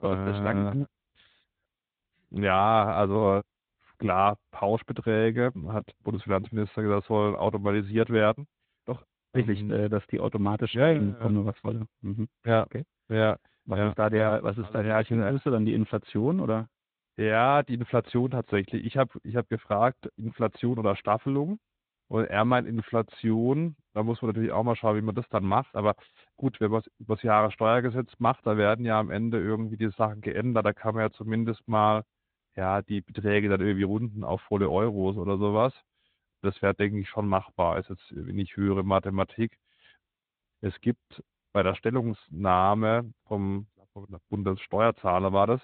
Äh, aus der Schlange? Ja, also, klar, Pauschbeträge hat Bundesfinanzminister gesagt, soll automatisiert werden. Doch Richtig, um, dass die automatisch ja, kommen, ja. was wolle. Mhm. Ja. Okay. Ja. was ja, Was ist da der also eigentliche ja, Größe dann die Inflation oder? Ja, die Inflation tatsächlich. Ich habe ich hab gefragt, Inflation oder Staffelung und er meint Inflation. Da muss man natürlich auch mal schauen, wie man das dann macht. Aber gut, wenn man es über das Jahressteuergesetz macht, da werden ja am Ende irgendwie die Sachen geändert. Da kann man ja zumindest mal ja die Beträge dann irgendwie runden auf volle Euros oder sowas. Das wäre, denke ich, schon machbar. Ist jetzt nicht höhere Mathematik. Es gibt bei der Stellungnahme vom, vom Bundessteuerzahler war das,